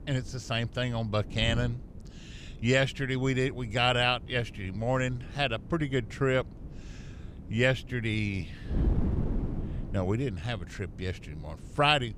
and it's the same thing on Buchanan. Yesterday we did. We got out yesterday morning. Had a pretty good trip. Yesterday, no, we didn't have a trip yesterday morning. Friday